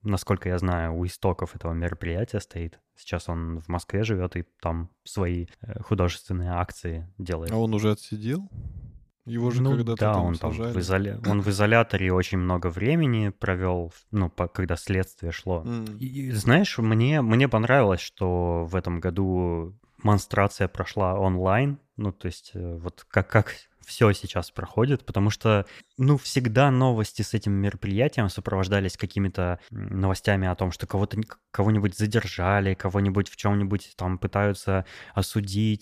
насколько я знаю, у истоков этого мероприятия стоит. Сейчас он в Москве живет и там свои художественные акции делает. А он уже отсидел? Его же ну, когда-то да, там сажали? Да, изоля... он в изоляторе очень много времени провел, ну, по, когда следствие шло. Mm. И, знаешь, мне мне понравилось, что в этом году монстрация прошла онлайн. Ну, то есть вот как как все сейчас проходит, потому что, ну, всегда новости с этим мероприятием сопровождались какими-то новостями о том, что кого-то, кого-нибудь задержали, кого-нибудь в чем-нибудь там пытаются